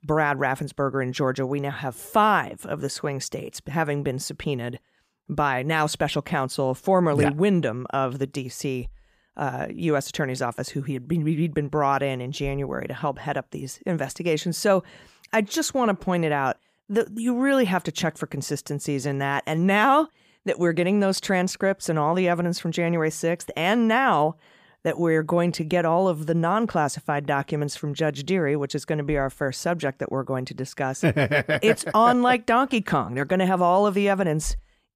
Brad Raffensberger in Georgia. We now have five of the swing states having been subpoenaed by now special counsel, formerly yeah. Wyndham of the D.C. Uh, U.S. Attorney's Office, who he had been he'd been brought in in January to help head up these investigations. So I just want to point it out that you really have to check for consistencies in that. And now that we're getting those transcripts and all the evidence from January sixth, and now that we're going to get all of the non-classified documents from Judge Deary, which is going to be our first subject that we're going to discuss. it's unlike Donkey Kong. They're going to have all of the evidence